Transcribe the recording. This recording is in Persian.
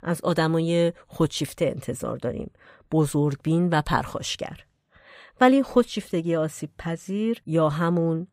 از آدمای خودشیفته انتظار داریم. بزرگ بین و پرخاشگر. ولی خودشیفتگی آسیب پذیر یا همون